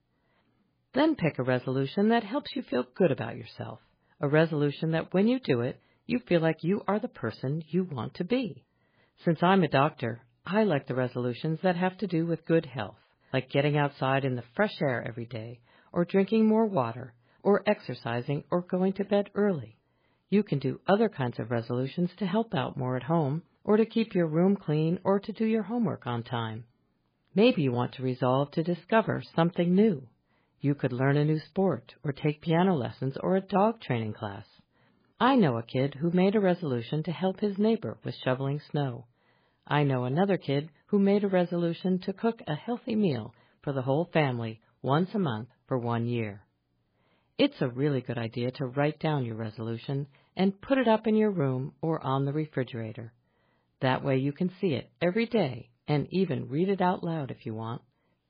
Then pick a resolution that helps you feel good about yourself. A resolution that when you do it, you feel like you are the person you want to be. Since I'm a doctor, I like the resolutions that have to do with good health, like getting outside in the fresh air every day, or drinking more water, or exercising or going to bed early. You can do other kinds of resolutions to help out more at home, or to keep your room clean, or to do your homework on time. Maybe you want to resolve to discover something new. You could learn a new sport, or take piano lessons, or a dog training class. I know a kid who made a resolution to help his neighbor with shoveling snow. I know another kid who made a resolution to cook a healthy meal for the whole family once a month for one year. It's a really good idea to write down your resolution and put it up in your room or on the refrigerator. That way you can see it every day and even read it out loud if you want.